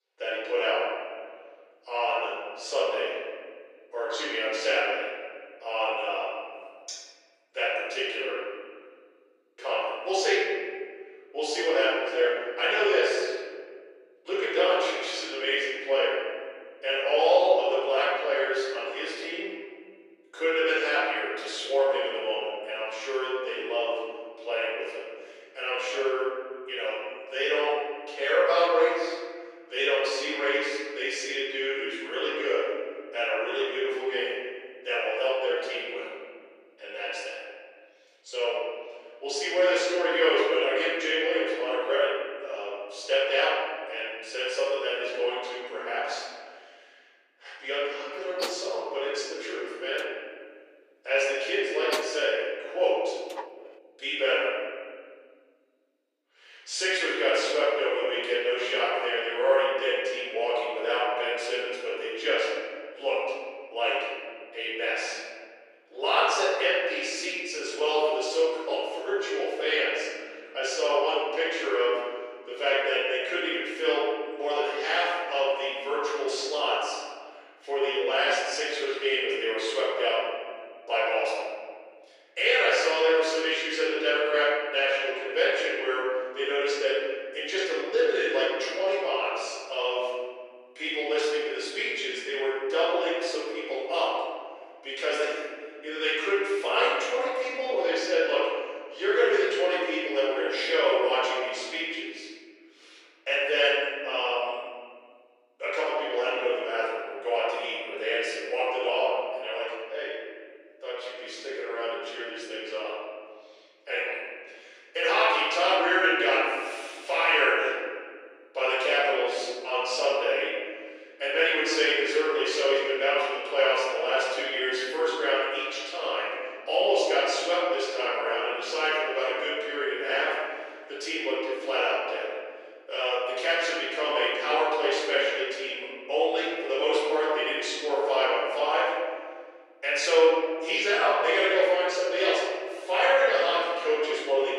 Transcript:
that he put out on Sunday or excuse me on Saturday on uh that particular comment. We'll see. We'll see what happens there. I know this. Luka Doncic is an amazing player and all of the black players on his team couldn't have been happier to swarm him in the moment and I'm sure they love playing with him. And I'm sure, you know, they don't care about race. They don't see race. They see a dude who's really good at a really beautiful game that will help their team win. And that's that, so we'll see where this story goes, but I give Jay Williams a lot of credit, uh, stepped out and said something that is going to perhaps be unpopular with some, but it's the truth, man. As the kids like to say, quote, "Be better." Sixers got swept over the weekend, no shock there. They were already dead team walking without Ben Simmons, but they just looked like a mess. Lots of empty seats as well for the so called virtual fans. I saw one picture of the fact that they couldn't even fill more than half of the virtual slots for the last Sixers game as they were swept out by Boston. And I saw there were some issues at the Democrat National Convention where they noticed that in just a limited, like 20 box of people listening to the speeches, they were doubling some people up because they. Either they couldn't find 20 people or they said, look, you're going to be the 20 people that we're going to show watching these speeches. And then um, a couple of people had to go to the bathroom or go out to eat or they had to walk the dog. And they're like, hey, thought you'd be sticking around to cheer these things on. Anyway, in hockey, Todd Reardon got fired by the Capitals on Sunday. And many would say deservedly so. He's been bounced from the playoffs in the last two years, first round each time, almost got swept this time around. And aside from about a good period and a half, the team looked at flat out dead. Uh, the Caps have become a power play specialty team only for the most part. They didn't score five on five. And so he's out, and they got to go find somebody else. Firing a hockey coach is one of the